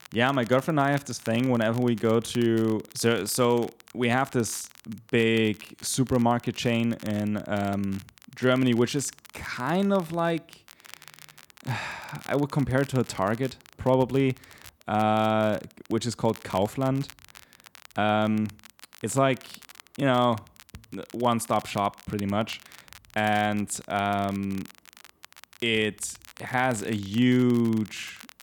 yeah my girlfriend and i have this thing whenever we go to so, so we have this big supermarket chain in um, germany which is kind of like i would compare it to a target probably uh which is called kaufland um it's like you know one stop shop pretty much and um, it has a huge